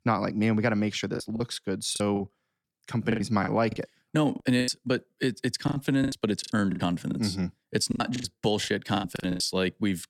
not like, man, we got to make sure this looks good, so companies might like it no, and it's but it's it's confidence, but it's earned confidence. Mm-hmm. It's not just bullshit confidence, like we've